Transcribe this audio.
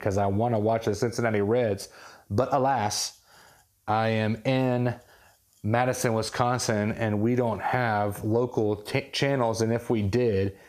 I want to watch the Cincinnati Reds, but alas, I am in. Madison, Wisconsin, and we don't have local t- channels. And if we did,